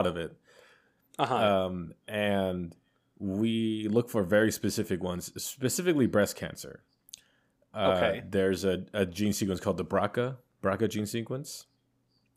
of it. Uh huh. Um, and we look for very specific ones, specifically breast cancer. Uh, okay. There's a, a gene sequence called the BRCA, BRCA gene sequence. Mm-hmm.